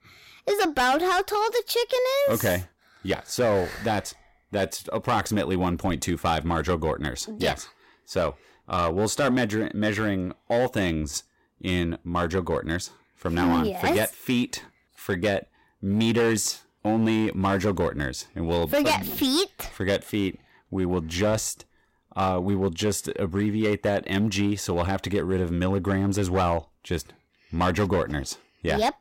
is about how tall the chicken is okay yeah so that's that's approximately 1.25 marjo gortners Yes. yes. so uh we'll start measuring, measuring all things in marjo gortners from now on yes. forget feet forget meters only marjo gortners and we'll forget uh, feet forget feet we will just uh, we will just abbreviate that MG, so we'll have to get rid of milligrams as well. Just Marjo Gortner's. Yeah. Yep.